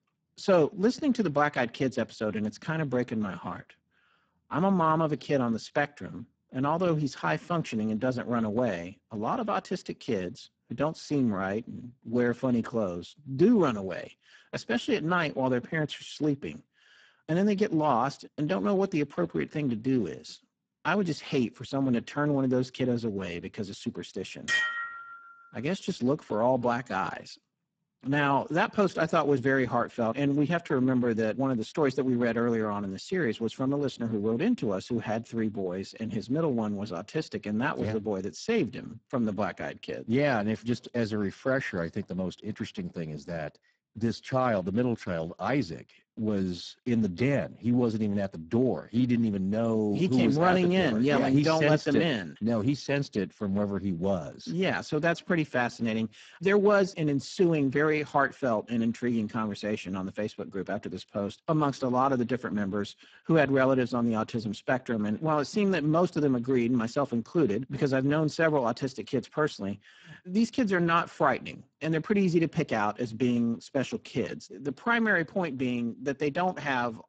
So, listening to the Black Eyed Kids episode, and it's kind of breaking my heart. I'm a mom of a kid on the spectrum, and although he's high functioning and doesn't run away, a lot of autistic kids who don't seem right and wear funny clothes do run away, especially at night while their parents are sleeping. And then they get lost and don't know what the appropriate thing to do is i would just hate for someone to turn one of those kiddos away because of superstition i guess just look for all black eyes now that post i thought was very heartfelt and we have to remember that one of the stories that we read earlier on in the series was from a listener who wrote into us who had three boys and his middle one was autistic and that was yeah. the boy that saved him from the black eyed kid yeah and if just as a refresher i think the most interesting thing is that this child the middle child isaac was in the den. He wasn't even at the door. He didn't even know he who was at the door. He came running in. Yeah, yeah like, he don't let them it. in. No, he sensed it from wherever he was. Yeah, so that's pretty fascinating. There was an ensuing, very heartfelt and intriguing conversation on the Facebook group after this post amongst a lot of the different members who had relatives on the autism spectrum. And while it seemed that most of them agreed, myself included, because I've known several autistic kids personally, these kids are not frightening. And they're pretty easy to pick out as being special kids. The primary point being... That that they don't have